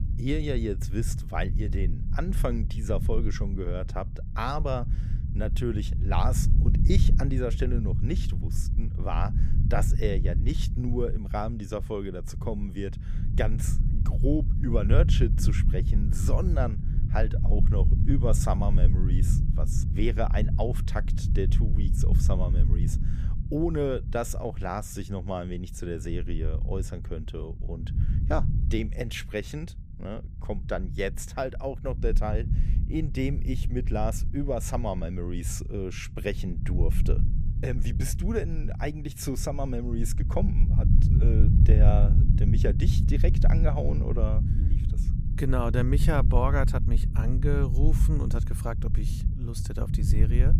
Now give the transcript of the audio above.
ihr ja jetzt wisst, weil ihr den Anfang dieser Folge schon gehört habt, aber... Natürlich, Lars und ich an dieser Stelle noch nicht wussten, war, dass er ja nicht nur im Rahmen dieser Folge dazu kommen wird, ganz grob über Nerdshit zu sprechen, sondern halt auch noch über Summer Memories. Was wäre ein Auftakt der Two Weeks of Summer Memories, ohne dass auch Lars sich noch mal ein wenig zu der Serie äußern könnte? Und ja, dementsprechend kommt dann jetzt halt auch noch der Teil, in dem ich mit Lars über Summer Memories äh, sprechen durfte. Ähm, wie bist du denn eigentlich zu Summer Memories gekommen? Hat äh, der der Micha dich direkt angehauen oder wie lief das? Genau, der Micha Borgert hat mich angerufen und hat gefragt, ob ich Lust hätte auf die Serie.